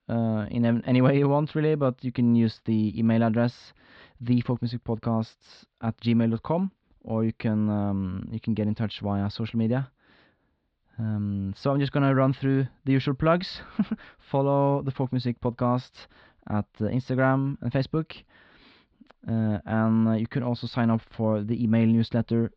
Uh, in any way you want really but you can use the email address thefolkmusicpodcasts at gmail.com or you can um, you can get in touch via social media um, so I'm just going to run through the usual plugs follow the Folk Music Podcast at uh, Instagram and Facebook uh, and uh, you can also sign up for the email newsletter